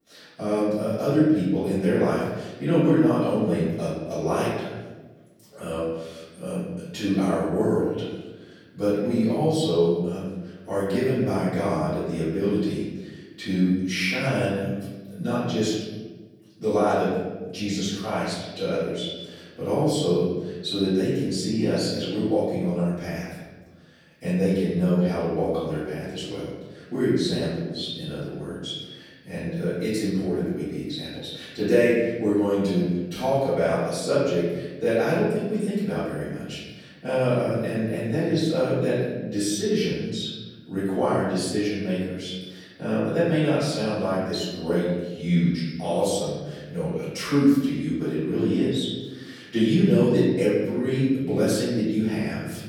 uh, other people in their life, you know, we're not only a, a light um, um, to our world, but we also uh, are given by God the ability to shine not just the light of Jesus Christ to others, but also so that they can see us as we're walking on our path. And they can know how to walk on their path as well. We're examples, in other words. And uh, it's important that we be examples. Today, we're going to talk about a subject that I don't think we think about very much. Uh, and, and that is uh, that decisions require decision makers. now, that may not sound like this great, huge, awesome, you know, a truth to you, but it really is. do you know that every blessing that you have,